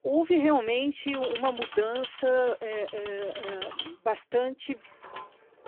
houve realmente uma mudança é, é, é, bastante